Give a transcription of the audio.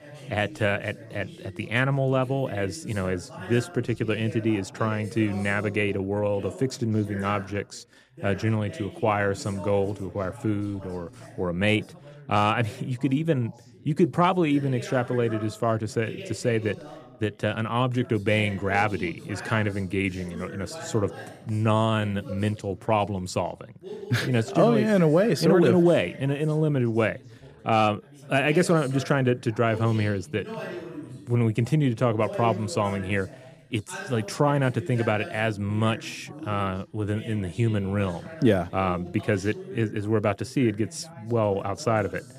at, uh, at at at the animal level, as you know, as this particular entity is trying to navigate a world of fixed and moving objects, uh, generally to acquire some goal, to acquire food or or a mate. Uh, I mean, you could even you could probably even extrapolate it as far to say, to say that that uh, an object obeying gravity is kind of engaging in a, in a sort of non-mental problem-solving. You know, oh, yeah, in a way. Sort in, a, of. in a way, in a, in a limited way. Uh, I, I guess what I'm just trying to, to drive home here is that when we continue to talk about problem-solving here, it's like try not to think about it as much uh, within in the human realm, yeah. Um, because it, it, as we're about to see, it gets well outside of it.